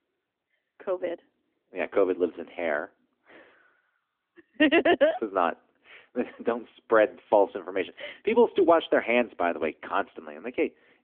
COVID. Yeah, COVID lives in hair. this is not don't spread false information. People still wash their hands by the way constantly. And like,